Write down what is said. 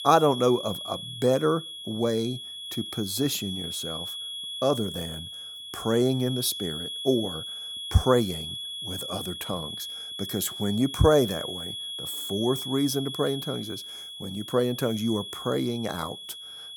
I don't know of a better way to position yourself other than praying in the Spirit or praying. With other tongues. Because when you pray that way, the fourth reason to pray in tongues is when you pray in tongues, you are praying out